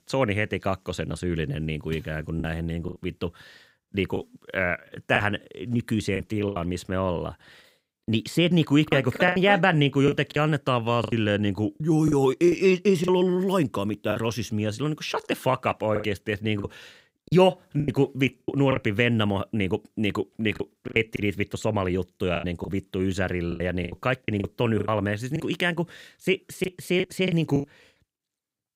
se heti kakkosena syyllinen niin kuin ikään kuin näihin niin kuin vittu, niin kuin, äh, tähän nykyiseen tilaan, missä me ollaan. Niin se niin kuin ikään kuin kat- kat- tämän jäbän ei- niin kuin jotenkin annetaan vaan silleen, niin kuin, joo joo, ei, ei, ei siellä ole ollut lainkaan mitään rasismia, sillä on niin kuin shut the fuck up oikeesti, että niin kuin, jo niin kuin, vittu nuorempi Vennamo niin kuin, niinku kuin, niinku, niinku, heitti niitä vittu somalijuttuja niin kuin, vittu Ysärille ja niin kuin, kaikki niin kuin, Tony Halme. Siis niin kuin, ikään kuin se, se, se, se niin kuin,